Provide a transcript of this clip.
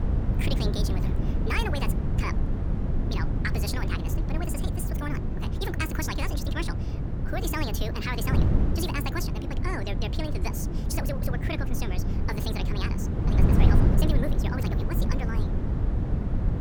critically engaging with sure. them not in a way that's kind of you know oppositional antagonistic but in a way that says hey this is what's going on okay even ask the question like hey that's an interesting commercial who are they selling it to and how are they selling it just even ask that question, then mm-hmm. people are like, oh, they're, they're appealing to this. Mm-hmm. So, so, so we're critical consumers yeah. of the things that are coming at us. Mm-hmm. I think that's, that's very helpful. Yeah. Same thing with movies. You're always like, okay, what's the underlying?